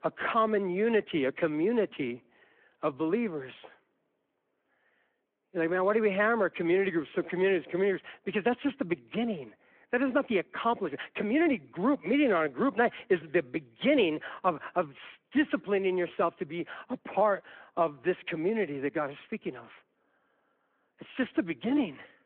a common unity, a community of believers. You're like, man, why do we hammer community groups some communities, communities? Because that's just the beginning. That is not the accomplishment. Community group meeting on a group night is the beginning of, of disciplining yourself to be a part of this community that God is speaking of. It's just the beginning.